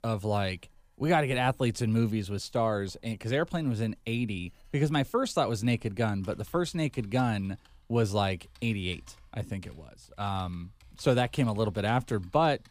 of like we got to get athletes in movies with stars and cuz Airplane was in 80 because my first thought was Naked Gun, but the first Naked Gun was like 88 i think it was um so that came a little bit after but